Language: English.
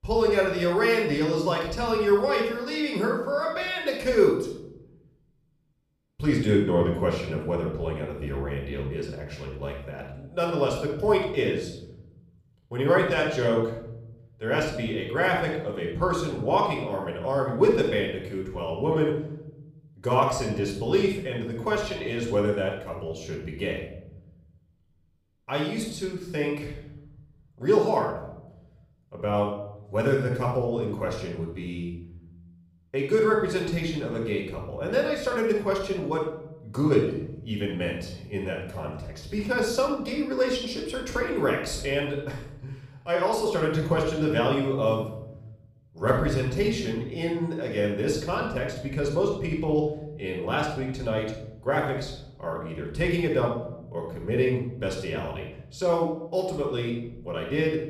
Pulling out of the Iran deal is like telling your wife you're leaving her for a bandicoot. Please do ignore the question of whether pulling out of the Iran deal is actually like that. Nonetheless, the point is when you write that joke, there has to be a graphic of a person walking arm in arm with a bandicoot while a woman gawks in disbelief, and the question is whether that couple should be gay. I used to think real hard about. Whether the couple in question would be a good representation of a gay couple. And then I started to question what good even meant in that context, because some gay relationships are train wrecks. And I also started to question the value of representation in, again, this context, because most people in Last Week Tonight graphics are either taking a dump or committing bestiality. So ultimately, what I did.